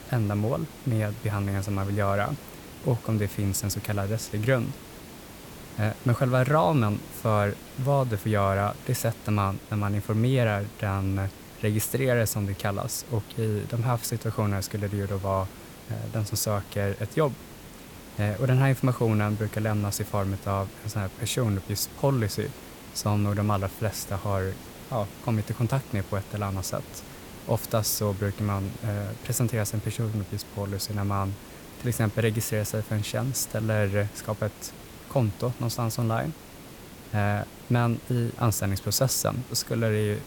ändamål med behandlingen som man vill göra och om det finns en så kallad rättslig grund. Men själva ramen för vad du får göra, det sätter man när man informerar den registrerade som det kallas. Och i de här situationerna skulle det ju då vara den som söker ett jobb. Och den här informationen brukar lämnas i form av en sån här personuppgiftspolicy som nog de allra flesta har ja, kommit i kontakt med på ett eller annat sätt. Oftast så brukar man eh, presentera sig en personuppgiftspolicy när man till exempel registrerar sig för en tjänst eller skapar ett konto någonstans online. Men i anställningsprocessen så skulle det ju